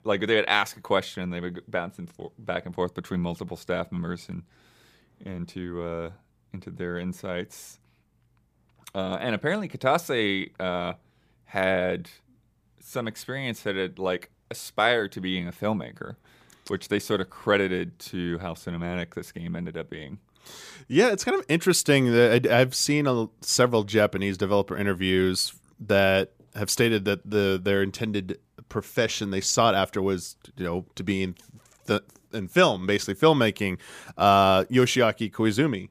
of like they had ask a question, and they would bounce for- back and forth between multiple staff members and, and to, uh, into their insights. Uh, and apparently, Katase uh, had some experience that had like aspired to being a filmmaker which they sort of credited to how cinematic this game ended up being yeah it's kind of interesting that i've seen several japanese developer interviews that have stated that the their intended profession they sought after was you know to be in, th- in film basically filmmaking uh, yoshiaki koizumi